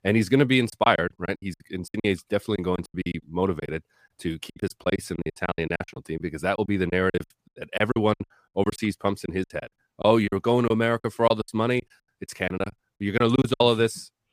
and he's going to be inspired, right? He's Insigne is definitely going to be motivated. To keep his place in the Italian national team, because that will be the narrative that everyone overseas pumps in his head. Oh, you're going to America for all this money? It's Canada. You're going to lose all of this.